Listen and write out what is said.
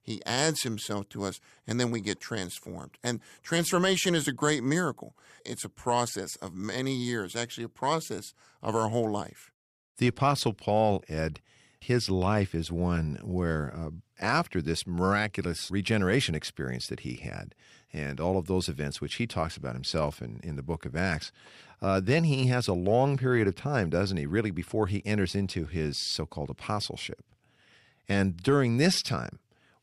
He adds Himself to us, and then we get transformed. And transformation is a great miracle, it's a process of many years, actually, a process of our whole life. The Apostle Paul, Ed. His life is one where, uh, after this miraculous regeneration experience that he had and all of those events which he talks about himself in, in the book of Acts, uh, then he has a long period of time, doesn't he, really, before he enters into his so called apostleship. And during this time,